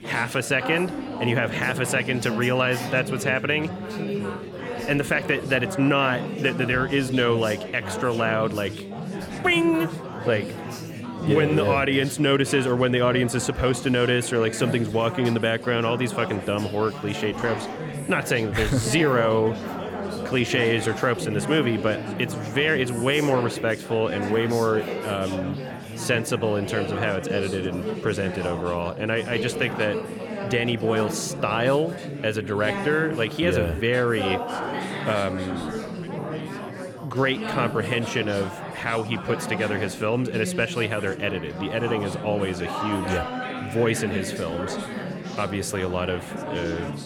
half a second, and you have half a second to realize that that's what's happening, and the fact that that it's not that, that there is no like extra loud like, bing like yeah, when yeah, the yeah. audience notices or when the audience is supposed to notice or like something's walking in the background, all these fucking dumb horror cliche tropes. Not saying that there's zero. Cliches or tropes in this movie, but it's very, it's way more respectful and way more um, sensible in terms of how it's edited and presented overall. And I, I just think that Danny Boyle's style as a director, like he has yeah. a very um, great comprehension of how he puts together his films, and especially how they're edited. The editing is always a huge yeah. voice in his films. Obviously, a lot of